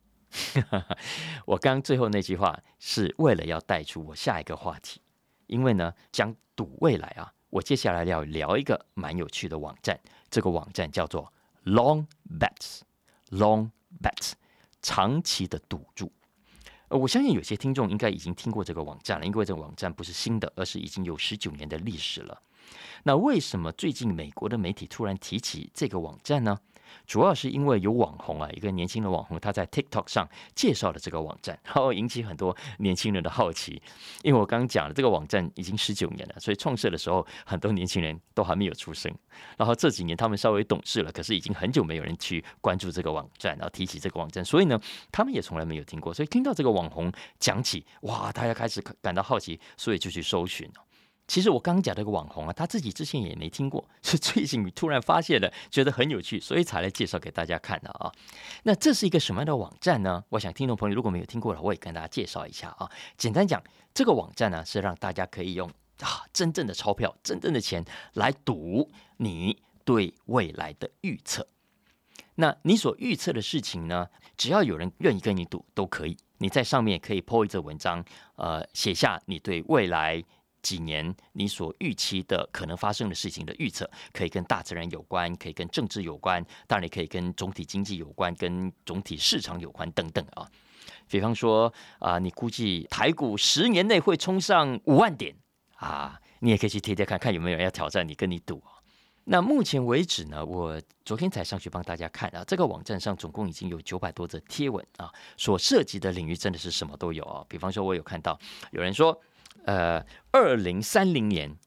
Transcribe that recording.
？我刚,刚最后那句话是为了要带出我下一个话题，因为呢，讲赌未来啊，我接下来要聊一个蛮有趣的网站，这个网站叫做。Long bet, s long bet，s 长期的赌注。我相信有些听众应该已经听过这个网站了，因为这个网站不是新的，而是已经有十九年的历史了。那为什么最近美国的媒体突然提起这个网站呢？主要是因为有网红啊，一个年轻的网红他在 TikTok 上介绍了这个网站，然后引起很多年轻人的好奇。因为我刚刚讲了，这个网站已经十九年了，所以创设的时候很多年轻人都还没有出生。然后这几年他们稍微懂事了，可是已经很久没有人去关注这个网站，然后提起这个网站，所以呢，他们也从来没有听过。所以听到这个网红讲起，哇，大家开始感到好奇，所以就去搜寻。其实我刚刚讲的个网红啊，他自己之前也没听过，是最近突然发现了，觉得很有趣，所以才来介绍给大家看的啊。那这是一个什么样的网站呢？我想听众朋友如果没有听过了，我也跟大家介绍一下啊。简单讲，这个网站呢是让大家可以用啊真正的钞票、真正的钱来赌你对未来的预测。那你所预测的事情呢，只要有人愿意跟你赌都可以。你在上面可以 Po 一则文章，呃，写下你对未来。几年你所预期的可能发生的事情的预测，可以跟大自然有关，可以跟政治有关，当然也可以跟总体经济有关、跟总体市场有关等等啊。比方说啊，你估计台股十年内会冲上五万点啊，你也可以去贴贴看看有没有人要挑战你，跟你赌啊。那目前为止呢，我昨天才上去帮大家看啊，这个网站上总共已经有九百多则贴文啊，所涉及的领域真的是什么都有啊。比方说，我有看到有人说。呃，二零三零年